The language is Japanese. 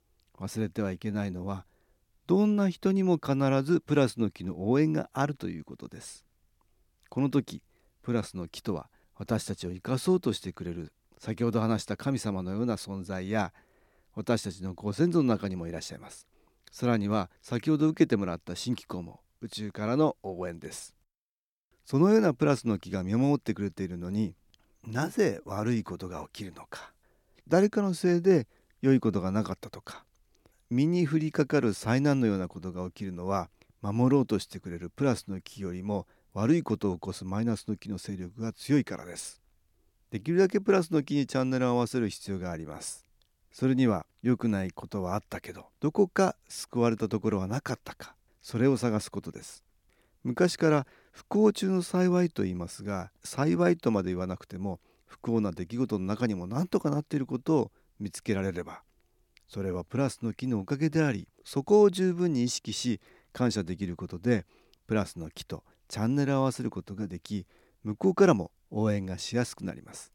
忘れてはいけないのは、どんな人にも必ずプラスの木の木応援があるということですこの時プラスの木とは私たちを生かそうとしてくれる先ほど話した神様のような存在や私たちのご先祖の中にもいらっしゃいますさらには先ほど受けてもらった新機構も宇宙からの応援ですそのようなプラスの木が見守ってくれているのになぜ悪いことが起きるのか誰かのせいで良いことがなかったとか。身に降りかかる災難のようなことが起きるのは、守ろうとしてくれるプラスの木よりも、悪いことを起こすマイナスの木の勢力が強いからです。できるだけプラスの木にチャンネルを合わせる必要があります。それには、良くないことはあったけど、どこか救われたところはなかったか、それを探すことです。昔から、不幸中の幸いと言いますが、幸いとまで言わなくても、不幸な出来事の中にも何とかなっていることを見つけられれば、それはプラスの木のおかげであり、そこを十分に意識し感謝できることで、プラスの木とチャンネルを合わせることができ、向こうからも応援がしやすくなります。